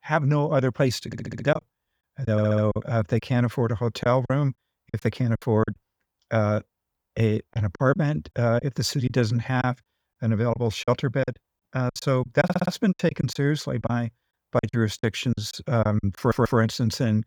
have no other place to go. though uh, if they can't afford a hotel room, if they can't afford uh, a, an apartment, uh, if the city doesn't have an available shelter bed. Uh, so that's been taken seriously by, by jurisdictions. Um, for instance, in